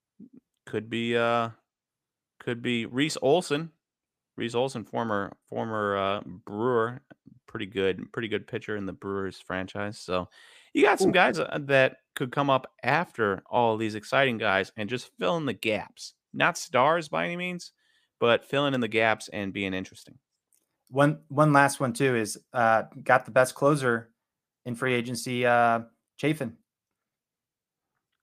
could be uh could be Reese Olson, Reese Olsen, former former uh, Brewer, pretty good, pretty good pitcher in the Brewers franchise. So you got some Ooh. guys that could come up after all these exciting guys and just fill in the gaps. Not stars by any means, but filling in the gaps and being interesting. One one last one too is uh, got the best closer in free agency, uh, Chafin.